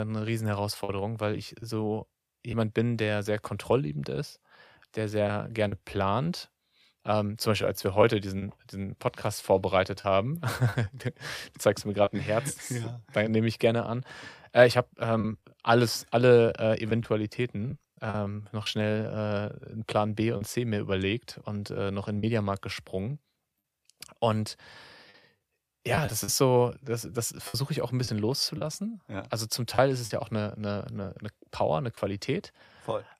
Riesenherausforderung, weil ich so jemand bin, der sehr kontrollliebend ist, der sehr gerne plant. Ähm, zum Beispiel, als wir heute diesen, diesen Podcast vorbereitet haben, du zeigst du mir gerade ein Herz, ja. da nehme ich gerne an. Äh, ich habe ähm, alle äh, Eventualitäten ähm, noch schnell einen äh, Plan B und C mir überlegt und äh, noch in Mediamarkt gesprungen. Und ja, das ist so, das, das versuche ich auch ein bisschen loszulassen. Ja. Also zum Teil ist es ja auch eine, eine, eine, eine Power, eine Qualität